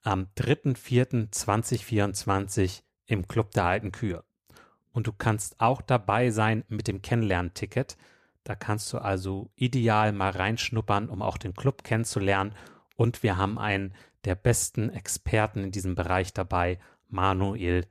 am 3.4.2024 im Club der alten Kühe. Und du kannst auch dabei sein mit dem Kennlernticket. Da kannst du also ideal mal reinschnuppern, um auch den Club kennenzulernen. Und wir haben einen der besten Experten in diesem Bereich dabei, Manuel